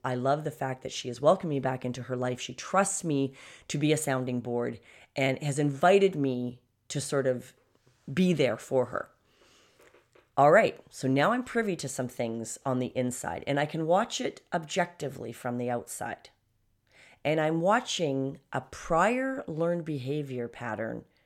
i love the fact that she has welcomed me back into her life she trusts me to be a sounding board and has invited me to sort of be there for her all right. So now I'm privy to some things on the inside and I can watch it objectively from the outside. And I'm watching a prior learned behavior pattern